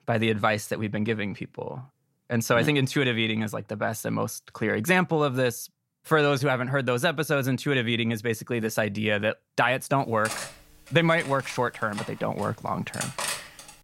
by the advice that we've been giving people and so i think intuitive eating is like the best and most clear example of this for those who haven't heard those episodes intuitive eating is basically this idea that diets don't work they might work short term, but they don't work long term.